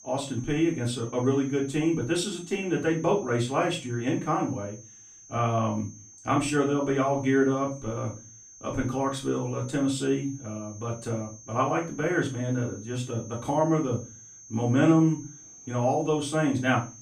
austin p against a, a really good team but this is a team that they boat raced last year in conway um, i'm sure they'll be all geared up uh, up in clarksville uh, tennessee uh, but, uh, but i like the bears man uh, just uh, the karma the momentum you know all those things now